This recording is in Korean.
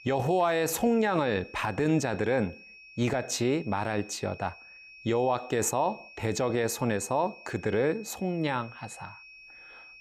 여호와의 송량을 받은 자들은 이같이 말할지어다 여호와께서 대적의 손에서 그들을 송량하사